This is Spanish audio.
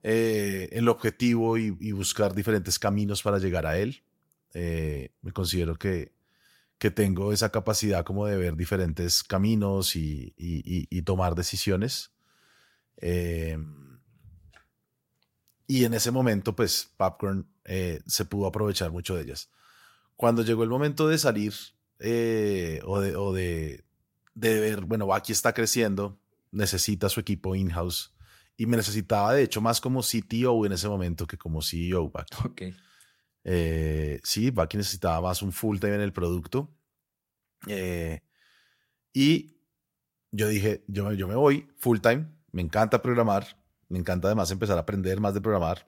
eh, el objetivo y, y buscar diferentes caminos para llegar a él. Eh, me considero que que tengo esa capacidad como de ver diferentes caminos y y, y, y tomar decisiones. Eh, y en ese momento, pues, popcorn eh, se pudo aprovechar mucho de ellas. Cuando llegó el momento de salir. Eh, o de ver, de, de, bueno, Baki está creciendo, necesita su equipo in-house y me necesitaba de hecho más como CTO en ese momento que como CEO. Baki. Okay. Eh, sí, Baki necesitaba más un full time en el producto eh, y yo dije, yo, yo me voy full time, me encanta programar, me encanta además empezar a aprender más de programar,